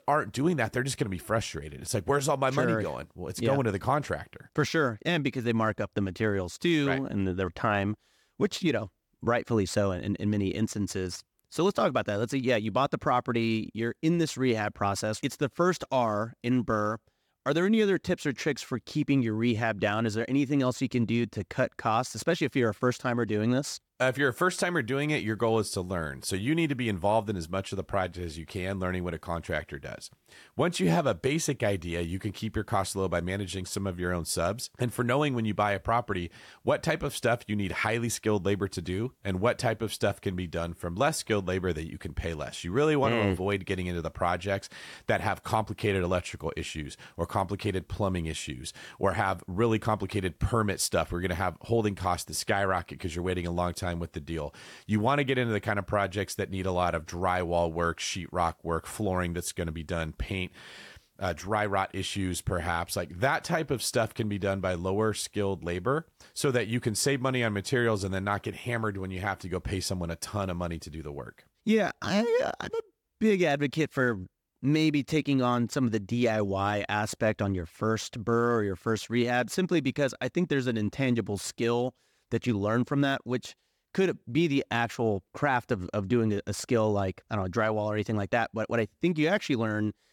aren't doing that they're just going to be frustrated it's like where's all my sure. money going well it's yeah. going to the contractor for sure and because they mark up the materials too right. and their the time, which, you know, rightfully so in, in, in many instances. So let's talk about that. Let's say, yeah, you bought the property, you're in this rehab process. It's the first R in Burr. Are there any other tips or tricks for keeping your rehab down? Is there anything else you can do to cut costs, especially if you're a first timer doing this? If you're a first timer doing it, your goal is to learn. So, you need to be involved in as much of the project as you can, learning what a contractor does. Once you have a basic idea, you can keep your costs low by managing some of your own subs. And for knowing when you buy a property, what type of stuff you need highly skilled labor to do and what type of stuff can be done from less skilled labor that you can pay less. You really want mm. to avoid getting into the projects that have complicated electrical issues or complicated plumbing issues or have really complicated permit stuff. We're going to have holding costs that skyrocket because you're waiting a long time with the deal. You want to get into the kind of projects that need a lot of drywall work, sheetrock work, flooring that's going to be done, paint, uh, dry rot issues, perhaps like that type of stuff can be done by lower skilled labor so that you can save money on materials and then not get hammered when you have to go pay someone a ton of money to do the work. Yeah. I, uh, I'm a big advocate for maybe taking on some of the DIY aspect on your first burr or your first rehab, simply because I think there's an intangible skill that you learn from that, which could be the actual craft of, of doing a, a skill like, I don't know, drywall or anything like that. But what I think you actually learn